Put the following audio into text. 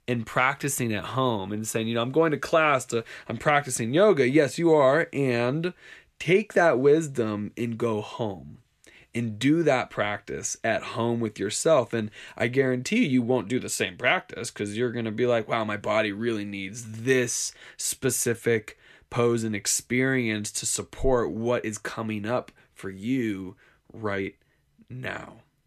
and practicing at home and saying, you know, I'm going to class to I'm practicing yoga. Yes, you are and take that wisdom and go home and do that practice at home with yourself and I guarantee you, you won't do the same practice cuz you're going to be like, wow, my body really needs this specific pose and experience to support what is coming up. For you right now,